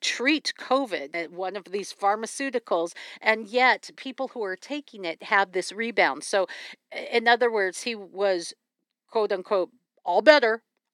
treat covid one of these pharmaceuticals and yet people who are taking it have this rebound so in other words he was quote unquote all better